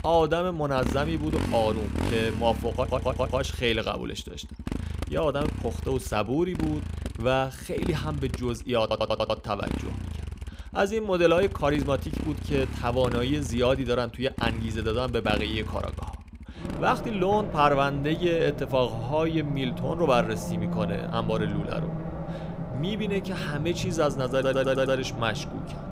آدم منظمی بود و آروم که موافقاش خیلی قبولش داشتن یا آدم پخته و صبوری بود و خیلی هم به جزئیات توجه میکرد از این مدل کاریزماتیک بود که توانایی زیادی دارن توی انگیزه دادن به بقیه کاراگاه وقتی لوند پرونده اتفاقهای میلتون رو بررسی میکنه انبار لوله رو میبینه که همه چیز از نظرش مشکوکن